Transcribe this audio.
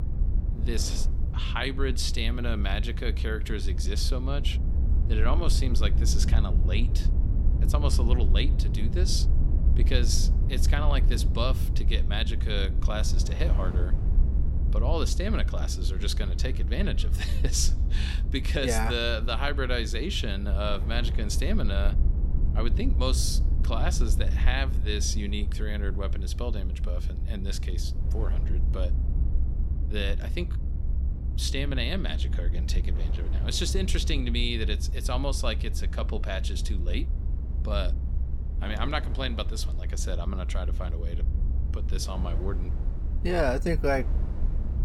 this hybrid stamina, magicka characters exist so much that it almost seems like this is kind of late. It's almost a little late to do this because it's kind of like this buff to get magicka classes to hit harder. But all the stamina classes are just going to take advantage of this because yeah. the, the hybridization of magicka and stamina, I would think most. Classes that have this unique 300 weapon and spell damage buff, and in this case 400, but that I think stamina and magicka are going to take advantage of it now. It's just interesting to me that it's it's almost like it's a couple patches too late. But I mean, I'm not complaining about this one. Like I said, I'm going to try to find a way to put this on my warden. Yeah, I think like